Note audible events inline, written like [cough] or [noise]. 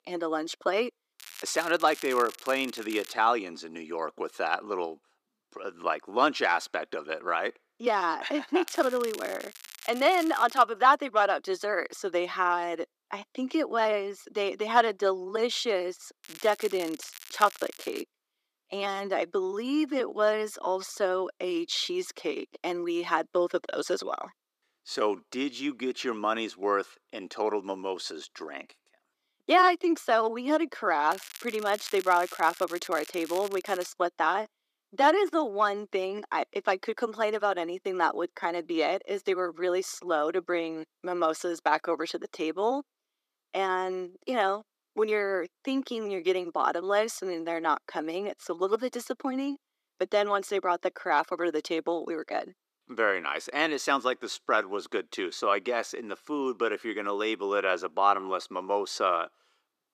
and a lunch plate. It sounded like they were playing to the Italians in New York with that little like lunch aspect of it, right? Yeah, [laughs] they totally were. And then on top of that, they brought out dessert. So they had. I think it was they, they had a delicious decadent chocolate cake. And I believe it was also a cheesecake and we had both of those as well. So did you get your money's worth in total mimosa's drink? Yeah, I think so. We had a craft pretty much. They brought a craft over to our table and we kind of split that. That is the one thing I, if I could complain about anything, that would kind of be it, is they were really slow to bring mimosas back over to the table. And, you know, when you're thinking you're getting bottomless and then they're not coming, it's a little bit disappointing. But then once they brought the craft over to the table, we were good. Very nice. And it sounds like the spread was good too. So I guess in the food, but if you're going to label it as a bottomless mimosa